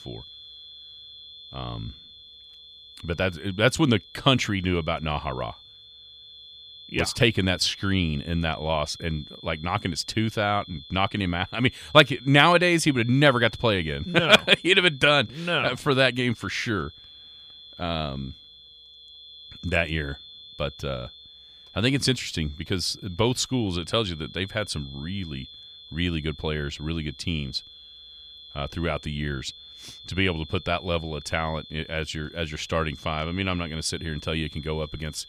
Four. Um, but that's that's when the country knew about Nahara it's yeah. taking that screen in that loss and like knocking his tooth out and knocking him out i mean like nowadays he would have never got to play again no. he'd have been done no. for that game for sure Um, that year but uh, i think it's interesting because at both schools it tells you that they've had some really really good players really good teams uh, throughout the years to be able to put that level of talent as you're, as you're starting five i mean i'm not going to sit here and tell you you can go up against